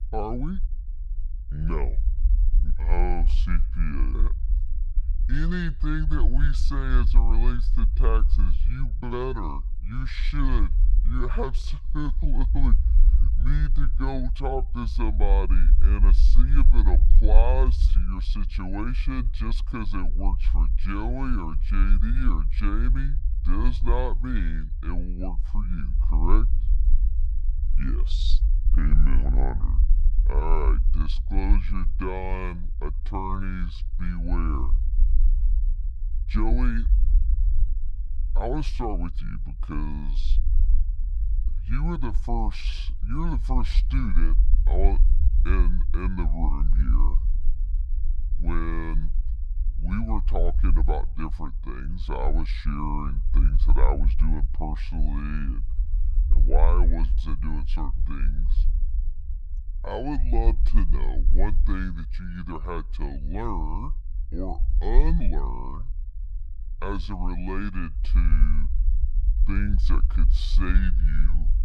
are we? No. No CPA. Uh, Anything that we say as it relates to taxes, you better, you should, you absolutely need to go talk to somebody and see if it applies to your situation. Just because it works for Joey or JD or Jamie does not mean it will work for you. Correct? Yes. Amen. One hundred. All right. Disclosure done. Attorneys beware. Joey, I want to start with you because you were the first. You're the first student in in the room here when. We were talking about different things. I was sharing things that I was doing personally and, and why I wasn't doing certain things. I would love to know one thing that you either had to learn or unlearn as it related to things that could save you